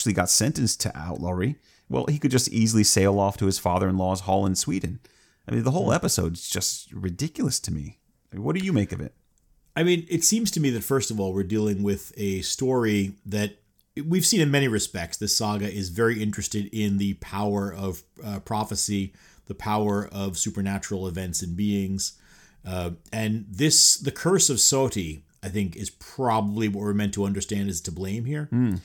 got sentenced to outlawry well he could just easily sail off to his father-in-law's hall in sweden i mean the whole episode is just ridiculous to me what do you make of it i mean it seems to me that first of all we're dealing with a story that We've seen in many respects this saga is very interested in the power of uh, prophecy, the power of supernatural events and beings. Uh, and this, the curse of Soti, I think, is probably what we're meant to understand is to blame here. Mm.